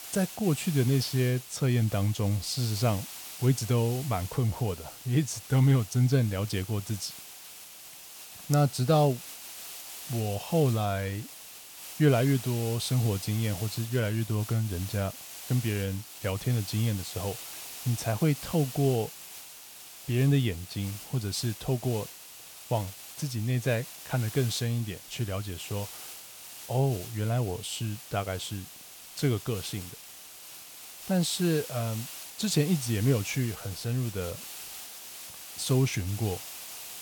在过去的那些测验当中，事实上我一直都蛮困惑的，也一直都没有真正了解过自己。那直到我后来越来越多生活经验，或者越来越多跟人家、跟别人聊天的经验的时候，你才会透过别人的眼睛，或者是透过往自己内在看得更深一点，去了解说：“哦，原来我是大概是。”这个个性的，但是，嗯、呃，之前一直也没有去很深入的搜寻过